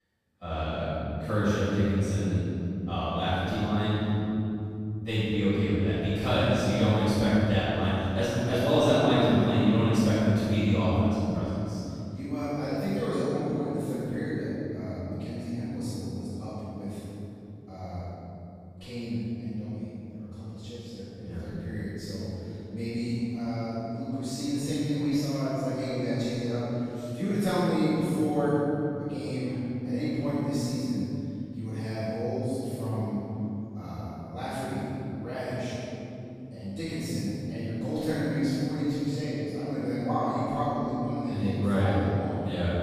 uh, Kurochev Dickinson. Uh, Lafferty line, they'd be okay with that because you don't expect that line as as well as that line has been playing. You don't expect them to be the offensive presence. Yeah. You, well, I, I think there was at one point in the third period that uh, Mackenzie Entwistle was up with uh, Kane and Domi. There were a couple shifts there in yeah. the third period, so maybe uh, Luke was seeing the same thing we saw and it's like, hey, we got to change that up. If you were to tell me before a game at any point in this season. You would have goals from uh, Lafferty, Radish, and Dickinson, and your goaltender makes 42 saves. I'm going to be like, wow, you probably won that game he, right. five to one. Yeah.